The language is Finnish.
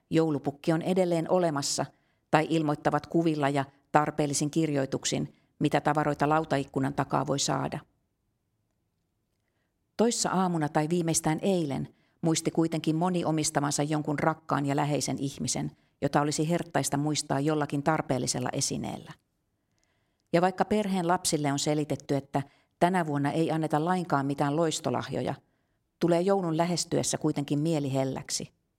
joulupukki on edelleen olemassa, tai ilmoittavat kuvilla ja tarpeellisin kirjoituksin, mitä tavaroita lautaikkunan takaa voi saada. Toissa aamuna tai viimeistään eilen muisti kuitenkin moni omistavansa jonkun rakkaan ja läheisen ihmisen, jota olisi herttaista muistaa jollakin tarpeellisella esineellä. Ja vaikka perheen lapsille on selitetty, että tänä vuonna ei anneta lainkaan mitään loistolahjoja, Tulee joulun lähestyessä kuitenkin mieli helläksi.